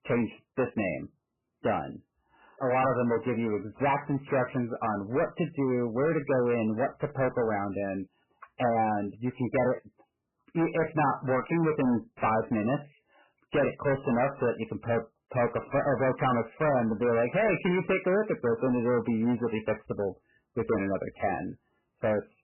change this name done a lot of them will give you exact instructions on what to do where to go in what to poke around in and you can get it if not working within five minutes get it close enough so that you can poke poke a, fr- a webcomics friend and be like hey can you take a look at this and it'll be usually fixable within another 10 so it's